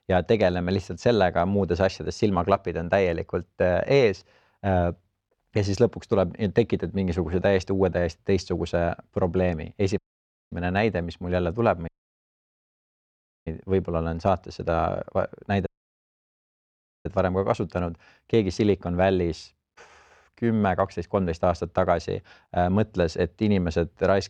ja tegeleme lihtsalt sellega muudes asjades , silmaklapid on täielikult ees . ja siis lõpuks tuleb tekitad mingisuguse täiesti uue , täiesti teistsuguse probleemi . esimene näide , mis mul jälle tuleb , võib-olla olen saates seda näidet varem ka kasutanud , keegi Silicon Valley's kümme , kaksteist , kolmteist aastat tagasi mõtles , et inimesed